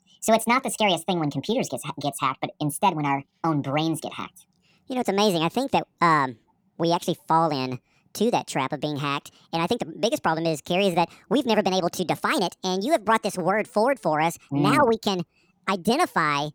So it's not the scariest thing when computers get ha- gets hacked, but instead when our own brains get hacked. You know, it's amazing. I think that um, we actually fall in to that trap of being hacked. And I think the biggest problem is, Carrie, is that we've never been able to define it. And you have brought this word forward for us. Mm. Now we can identify